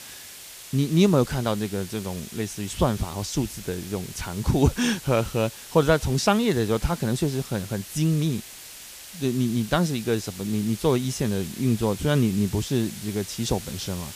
你你有没有看到这个这种类似于算法和数字的这种残酷和和，或者在从商业的时候，它可能确实很很精密。对你你当时一个什么，你你作为一线的运作，虽然你你不是这个骑手本身啊